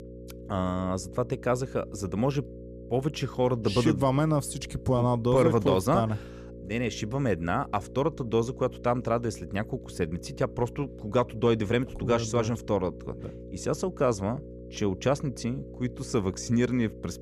а, затова те казаха, за да може повече хора да бъдат на всички по една първа доза, по-тан. Не, не, шибаме една, а втората доза, която там трябва да е след няколко седмици, тя просто, когато дойде времето, кога тогава е? ще сложим да. втората. Да. И сега се оказва, че участници, които са вакцинирани през